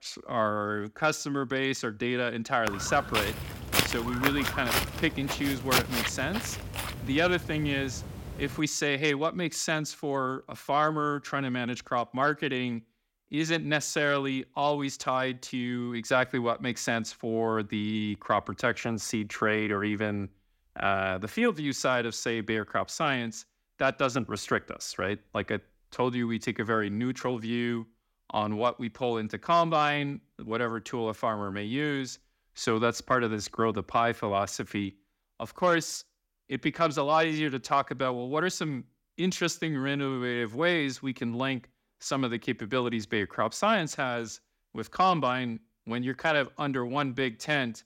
our customer base, our data entirely separate. So we really kind of pick and choose where it makes sense. The other thing is, if we say, "Hey, what makes sense for a farmer trying to manage crop marketing?" Isn't necessarily always tied to exactly what makes sense for the crop protection, seed trade, or even uh, the field view side of, say, bear crop science. That doesn't restrict us, right? Like I told you, we take a very neutral view on what we pull into Combine, whatever tool a farmer may use. So that's part of this grow the pie philosophy. Of course, it becomes a lot easier to talk about, well, what are some interesting, innovative ways we can link. Some of the capabilities Bayer Crop Science has with combine, when you're kind of under one big tent,